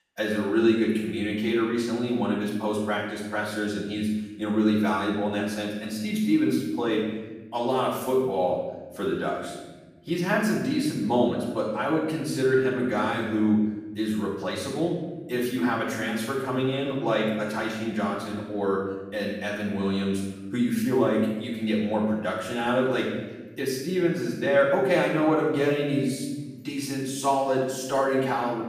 as a really good communicator, recently one of his post-practice pressers, and he's you know really valuable in that sense. And Steve Stevens has played a lot of football for the Ducks. He's had some decent moments, but I would consider him a guy who is replaceable. If you have a transfer coming in, like a Taishim Johnson or an Evan Williams, who you feel like you can get more production out of, like if Stevens is there okay i know what i'm getting he's decent solid starting caliber